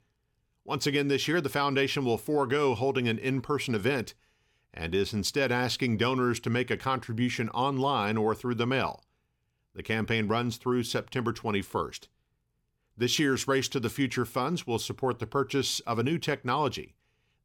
Once again this year, the foundation will forego holding an in person event and is instead asking donors to make a contribution online or through the mail. The campaign runs through September 21st. This year's Race to the Future funds will support the purchase of a new technology.